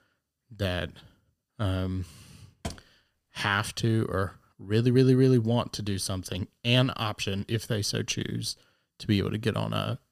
that um have to or really really really want to do something an option if they so choose to be able to get on a